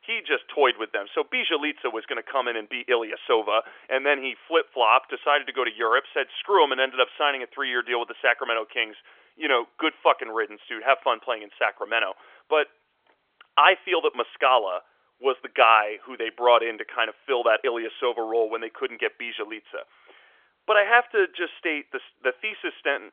he just toyed with them. So Bijalitza was going to come in and beat Ilyasova, and then he flip-flopped, decided to go to Europe, said screw him and ended up signing a 3-year deal with the Sacramento Kings. You know, good fucking riddance, dude. Have fun playing in Sacramento. But I feel that Moscala was the guy who they brought in to kind of fill that Ilyasova role when they couldn't get Bijalitza. But I have to just state the, the thesis